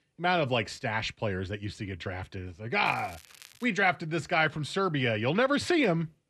The amount of like stash players that used to get drafted is like ah. We drafted this guy from Serbia. You'll never see him,